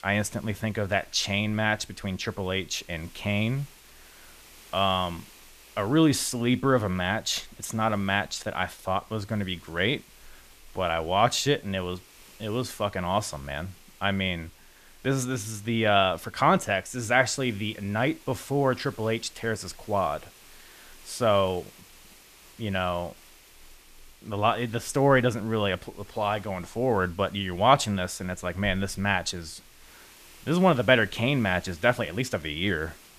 I instantly think of that chain match between Triple H and Kane. Um a really sleeper of a match. It's not a match that I thought was going to be great, but I watched it and it was it was fucking awesome, man. I mean, this is this is the uh for context, this is actually the night before Triple H tears his quad. So, you know, the the story doesn't really apply going forward, but you're watching this and it's like, man, this match is this is one of the better cane matches, definitely at least of the year.